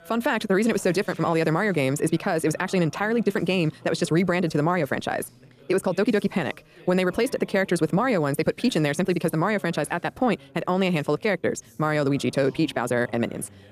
Fun fact, the reason it was so different from all the other Mario games is because it was actually an entirely different game that was just rebranded to the Mario franchise. It was called Doki Doki Panic. When they replaced the characters with Mario ones, they put Peach in there simply because the Mario franchise at that point had only a handful of characters Mario, Luigi, Toad, Peach, Bowser, and Minions.